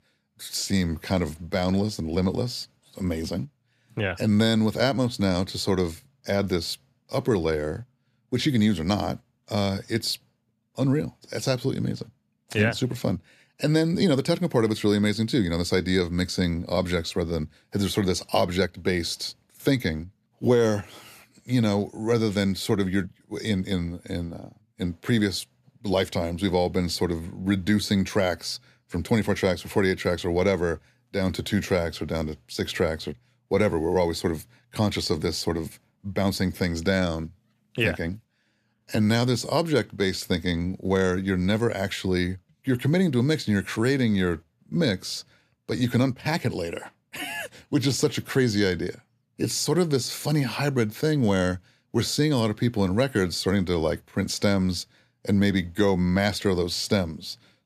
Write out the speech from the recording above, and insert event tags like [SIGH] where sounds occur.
seem kind of boundless and limitless. It's amazing, yeah. And then with Atmos now to sort of add this upper layer, which you can use or not. Uh, it's unreal. It's absolutely amazing. Yeah. And it's super fun. And then, you know, the technical part of it's really amazing too. You know, this idea of mixing objects rather than, there's sort of this object based thinking where, you know, rather than sort of you're in, in, in, uh, in previous lifetimes, we've all been sort of reducing tracks from 24 tracks or 48 tracks or whatever down to two tracks or down to six tracks or whatever. We're always sort of conscious of this sort of bouncing things down yeah. thinking. And now this object based thinking where you're never actually. You're committing to a mix, and you're creating your mix, but you can unpack it later, [LAUGHS] which is such a crazy idea. It's sort of this funny hybrid thing where we're seeing a lot of people in records starting to like print stems and maybe go master those stems,